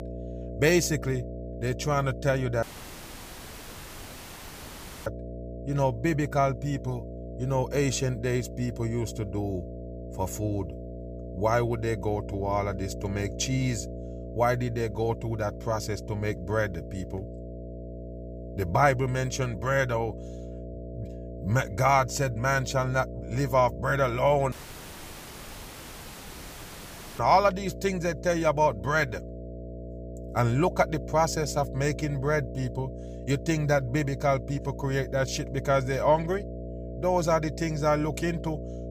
basically they're trying to tell you that you know, biblical people, you know, ancient days people used to do. For food, why would they go to all of this to make cheese? Why did they go through that process to make bread, people? The Bible mentioned bread. Oh, God said, "Man shall not live off bread alone." All of these things they tell you about bread, and look at the process of making bread, people. You think that biblical people create that shit because they're hungry? Those are the things I look into